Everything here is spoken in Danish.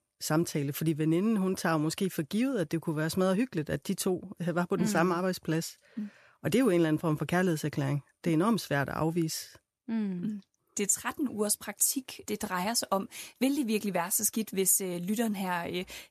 samtale. Fordi veninden, hun tager måske for givet, at det kunne være smadret meget hyggeligt, at de to var på den mm. samme arbejdsplads. Mm. Og det er jo en eller anden form for kærlighedserklæring. Det er enormt svært at afvise. Mm. Det er 13 ugers praktik, det drejer sig om. Vil det virkelig være så skidt, hvis lytteren her